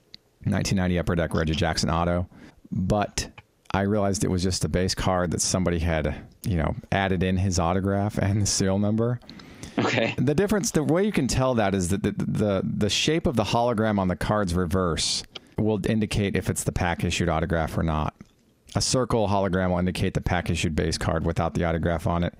upper deck Reggie Jackson auto, but I realized it was just a base card that somebody had, you know, added in his autograph and the serial number. Okay. The difference, the way you can tell that is that the the the shape of the hologram on the card's reverse will indicate if it's the pack issued autograph or not. A circle hologram will indicate the pack issued base card without the autograph on it.